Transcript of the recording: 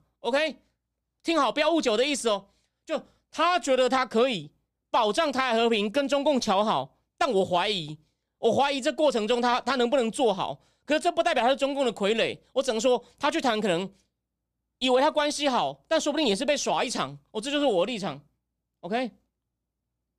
。OK，听好，不要误解的意思哦。就他觉得他可以。保障台海和平，跟中共调好，但我怀疑，我怀疑这过程中他他能不能做好？可是这不代表他是中共的傀儡，我只能说他去谈，可能以为他关系好，但说不定也是被耍一场。哦，这就是我的立场。OK